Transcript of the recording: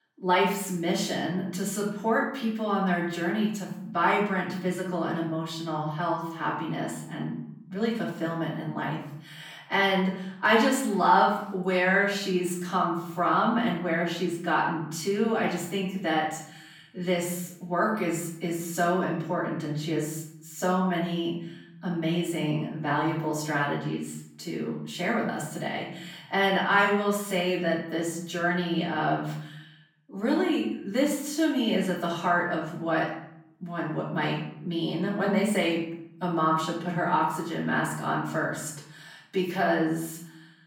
life's mission to support people on their journey to f- vibrant physical and emotional health, happiness and really fulfillment in life. And I just love where she's come from and where she's gotten to. I just think that this work is is so important and she has so many amazing valuable strategies to share with us today. And I will say that this journey of Really this to me is at the heart of what one what might mean when they say a mom should put her oxygen mask on first because